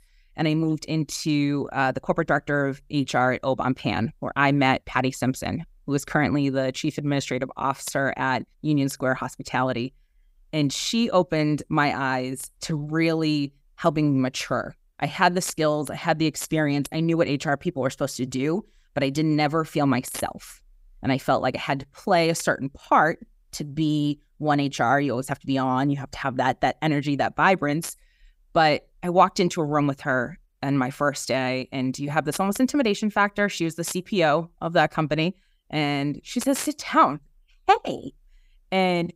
and i moved into uh, the corporate director of hr at oban pan where i met patty simpson who is currently the chief administrative officer at union square hospitality and she opened my eyes to really helping me mature i had the skills i had the experience i knew what hr people were supposed to do but i didn't never feel myself and i felt like i had to play a certain part to be one hr you always have to be on you have to have that that energy that vibrance but I walked into a room with her on my first day. And you have this almost intimidation factor. She was the CPO of that company. And she says, sit down. Hey. And